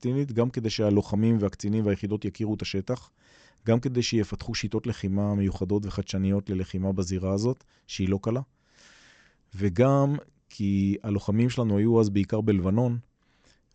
גם כדי שהלוחמים והקצינים והיחידות יכירו את השטח, גם כדי שיפתחו שיטות לחימה מיוחדות וחדשניות ללחימה בזירה הזאת, שהיא לא קלה, וגם כי הלוחמים שלנו היו אז בעיקר בלבנון,